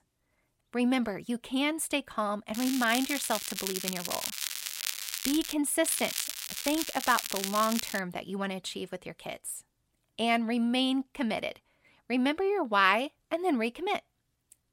Remember, you can stay calm and remind yourself to believe in your role. Be consistent. Think about the long term that you want to achieve with your kids. And remain committed. Remember your why and then recommit.